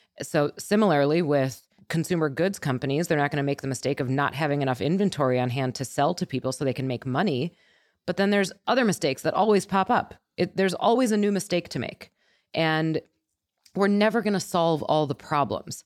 So, similarly, with consumer goods companies, they're not going to make the mistake of not having enough inventory on hand to sell to people so they can make money. But then there's other mistakes that always pop up. It, there's always a new mistake to make. And we're never going to solve all the problems.